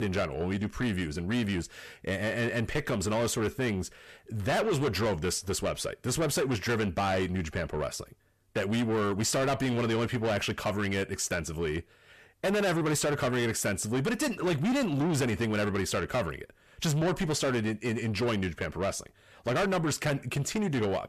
in general when we do previews and reviews and, and, and pickums and all those sort of things that was what drove this this website this website was driven by new japan pro wrestling that we were we started out being one of the only people actually covering it extensively and then everybody started covering it extensively but it didn't like we didn't lose anything when everybody started covering it just more people started in, in, enjoying new japan for wrestling like our numbers can, continued to go